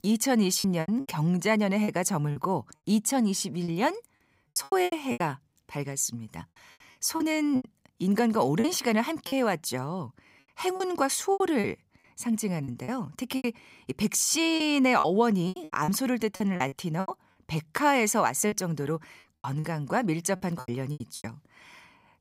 2020년 경자년의 해가 저물고 2021년 소의 해가 밝았습니다. 소는 인간과 오랜 시간을 함께해왔죠. 행운과 수호를 상징하는데요. 특히 백신의 어원이 암소를 뜻하는 라틴어 백하에서 왔을 정도로 건강과 밀접한 관련이 있죠.